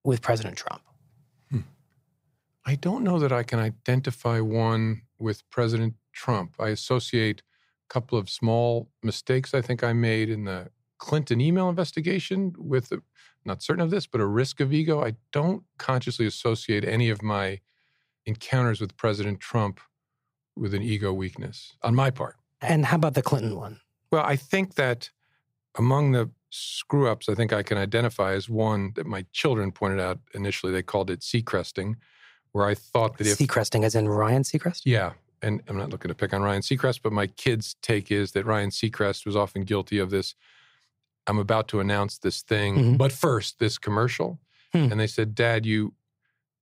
with President Trump? Hmm. I don't know that I can identify one with President Trump. I associate a couple of small mistakes I think I made in the Clinton email investigation with, uh, not certain of this, but a risk of ego. I don't consciously associate any of my encounters with President Trump with an ego weakness on my part. And how about the Clinton one? Well, I think that among the Screw ups, I think I can identify as one that my children pointed out initially. They called it Seacresting, where I thought that if Seacresting, as in Ryan Seacrest? Yeah. And I'm not looking to pick on Ryan Seacrest, but my kids' take is that Ryan Seacrest was often guilty of this I'm about to announce this thing, mm-hmm. but first this commercial. Mm-hmm. And they said, Dad, you